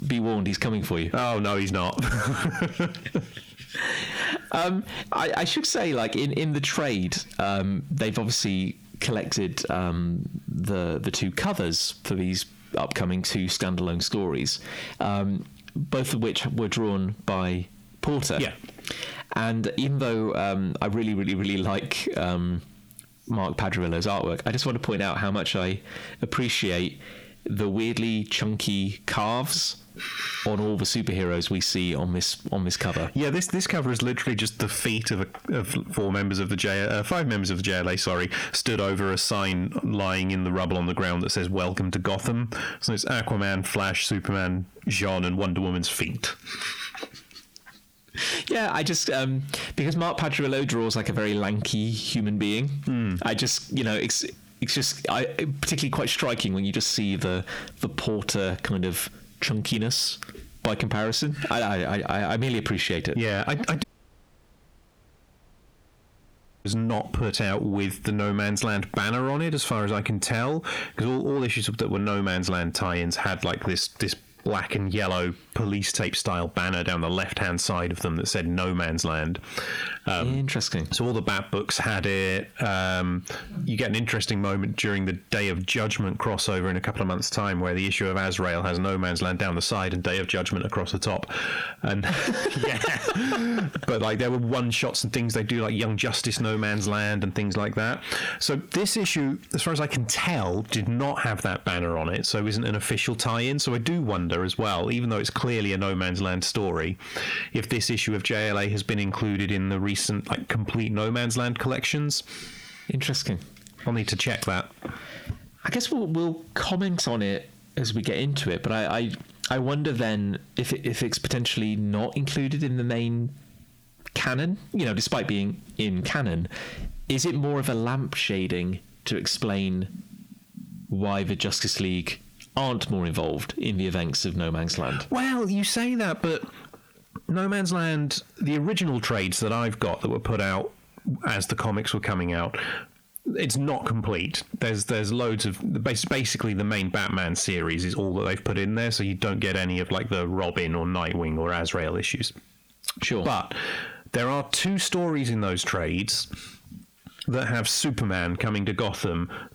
be warned, he's coming for you. Oh no, he's not. um, I, I should say, like in, in the trade, um, they've obviously collected um, the the two covers for these upcoming two standalone stories, um, both of which were drawn by. Porter. Yeah. And even though um, I really, really, really like um, Mark Padrillo's artwork, I just want to point out how much I appreciate the weirdly chunky calves on all the superheroes we see on this on this cover. Yeah, this, this cover is literally just the feet of, a, of four members of the JLA, uh, five members of the JLA, sorry, stood over a sign lying in the rubble on the ground that says, Welcome to Gotham. So it's Aquaman, Flash, Superman, Jean, and Wonder Woman's feet. Yeah, I just, um, because Mark Padrillo draws like a very lanky human being, mm. I just, you know, it's it's just I, particularly quite striking when you just see the the Porter kind of chunkiness by comparison. I, I, I, I merely appreciate it. Yeah, I, I do, was not put out with the No Man's Land banner on it, as far as I can tell, because all, all issues that were No Man's Land tie ins had like this, this black and yellow. Police tape style banner down the left hand side of them that said No Man's Land. Um, interesting. So all the Bat books had it. Um, you get an interesting moment during the Day of Judgment crossover in a couple of months' time where the issue of Azrael has No Man's Land down the side and Day of Judgment across the top. And Yeah. but like there were one-shots and things they do, like Young Justice No Man's Land and things like that. So this issue, as far as I can tell, did not have that banner on it, so isn't it an official tie-in. So I do wonder as well, even though it's clearly a No Man's Land story, if this issue of JLA has been included in the recent, like complete No Man's Land collections. Interesting. I'll need to check that. I guess we'll we'll comment on it as we get into it, but I, I... I wonder then if it, if it's potentially not included in the main Canon, you know, despite being in Canon, is it more of a lamp shading to explain why the Justice League aren't more involved in the events of No Man's land? Well, you say that, but no man's land, the original trades that I've got that were put out as the comics were coming out it's not complete there's there's loads of the basically the main batman series is all that they've put in there so you don't get any of like the robin or nightwing or azrael issues sure but there are two stories in those trades that have superman coming to gotham